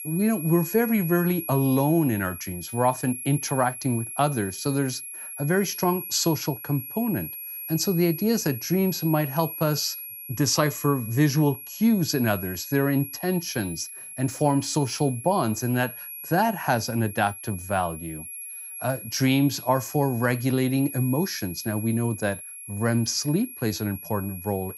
we don't, we're very rarely alone in our dreams. We're often interacting with others. So there's a very strong social component and so the idea is that dreams might help us decipher visual cues in others their intentions and form social bonds and that that has an adaptive value uh, dreams are for regulating emotions now we know that rem sleep plays an important role